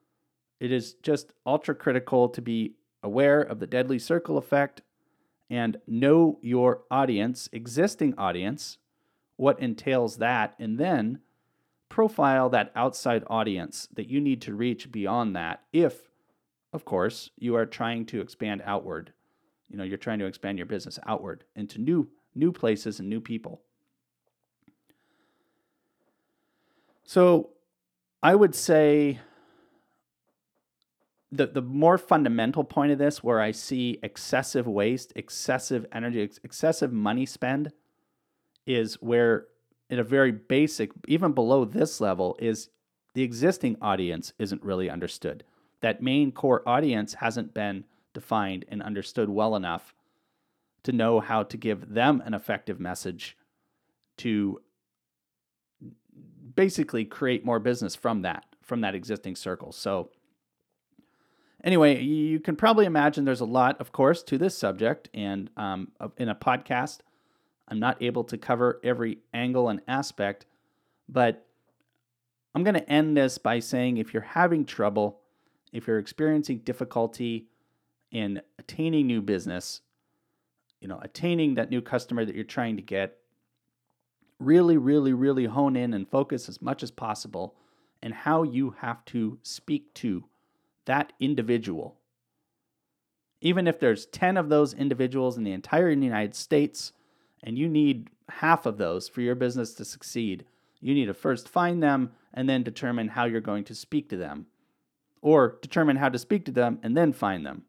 it is just ultra critical to be aware of the deadly circle effect and know your audience, existing audience, what entails that. And then profile that outside audience that you need to reach beyond that if, of course, you are trying to expand outward you know you're trying to expand your business outward into new new places and new people so i would say that the more fundamental point of this where i see excessive waste excessive energy ex- excessive money spend is where in a very basic even below this level is the existing audience isn't really understood that main core audience hasn't been defined and understood well enough to know how to give them an effective message to basically create more business from that, from that existing circle. So anyway, you can probably imagine there's a lot, of course, to this subject and um, in a podcast, I'm not able to cover every angle and aspect, but I'm going to end this by saying if you're having trouble, if you're experiencing difficulty, in attaining new business you know attaining that new customer that you're trying to get really really really hone in and focus as much as possible and how you have to speak to that individual even if there's 10 of those individuals in the entire united states and you need half of those for your business to succeed you need to first find them and then determine how you're going to speak to them or determine how to speak to them and then find them